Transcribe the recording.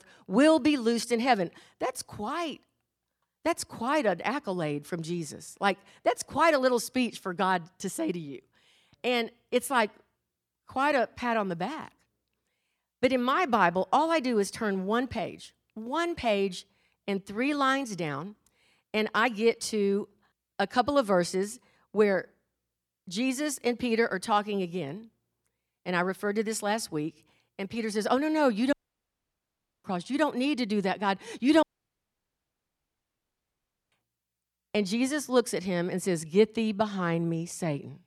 will be loosed in heaven. That's quite. That's quite an accolade from Jesus. Like, that's quite a little speech for God to say to you. And it's like quite a pat on the back. But in my Bible, all I do is turn one page, one page and three lines down, and I get to a couple of verses where Jesus and Peter are talking again. And I referred to this last week. And Peter says, Oh, no, no, you don't cross. You don't need to do that, God. You don't And Jesus looks at him and says, Get thee behind me, Satan.